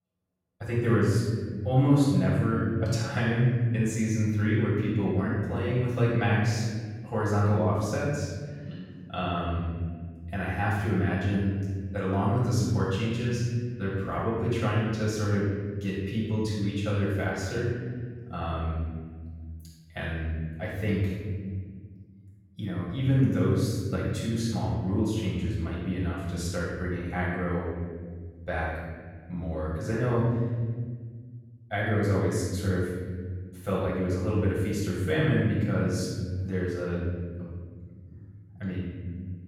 I think there was almost never a time in season three where people weren't playing with like max horizontal offsets, mm-hmm. um, and I have to imagine that along with the support changes, they're probably trying to sort of get people to each other faster, um, and. I think, you know, even those like two small rules changes might be enough to start bringing aggro back more. Cause I know aggro has always sort of felt like it was a little bit of feast or famine because there's a, a I mean,